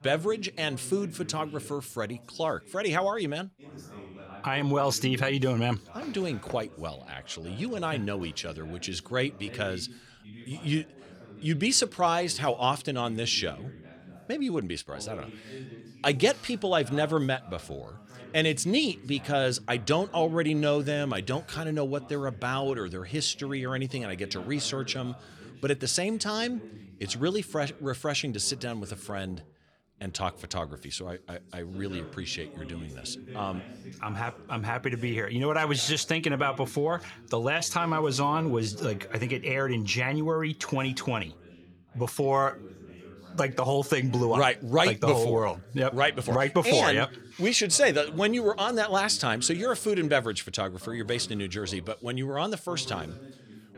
beverage and food photographer Freddie Clark. Freddie, how are you, man? I am well, Steve. How you doing, man? I'm doing quite well, actually. You and I know each other, which is great because you you'd be surprised how often on this show. Maybe you wouldn't be surprised. I don't know. I get people I've never met before, and it's neat because I don't already know them. I don't kind of know what they're about or their history or anything, and I get to research them. But at the same time, it's really fresh, refreshing to sit down with a friend and talk photography. So I, I, I really appreciate your doing this. Um, I'm happy I'm happy to be here. You know what I was just thinking about before? The last time I was on was like I think it aired in January 2020, before like the whole thing blew up. Right, right like, the before. Whole world. Yep. Right before. right before. And yep. We should say that when you were on that last time. So you're a food and beverage photographer, you're based in New Jersey, but when you were on the first time,